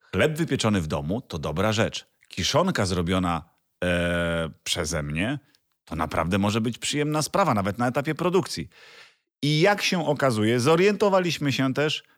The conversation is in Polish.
chleb wypieczony w domu to dobra rzecz. Kiszonka zrobiona przeze mnie, to naprawdę może być przyjemna sprawa, nawet na etapie produkcji. I jak się okazuje, zorientowaliśmy się też,